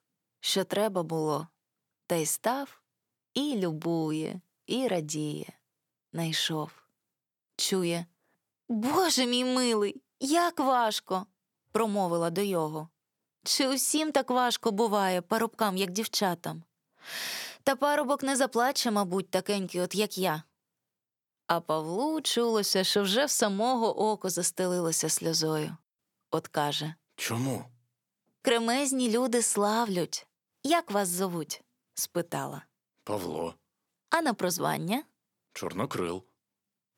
що треба було, та й став, і любує, і радіє. Найшов, чує. Боже мій милий, як важко. промовила до його. Чи усім так важко буває, парубкам, як дівчатам? Та парубок не заплаче, мабуть, такенькі, от як я. А Павлу чулося, що вже в самого око застелилося сльозою. От каже. Чому? Кремезні люди славлять. Як вас зовуть? спитала. Павло, а на прозвання? «Чорнокрил».